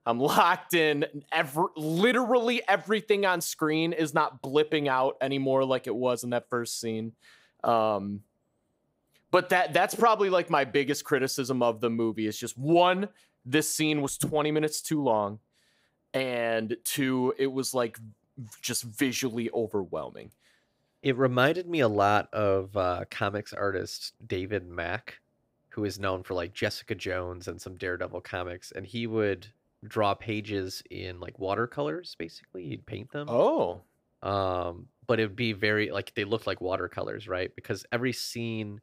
i'm locked in and every literally everything on screen is not blipping out anymore like it was in that first scene um but that—that's probably like my biggest criticism of the movie is just one: this scene was twenty minutes too long, and two, it was like just visually overwhelming. It reminded me a lot of uh comics artist David Mack, who is known for like Jessica Jones and some Daredevil comics, and he would draw pages in like watercolors. Basically, he'd paint them. Oh, um, but it'd be very like they look like watercolors, right? Because every scene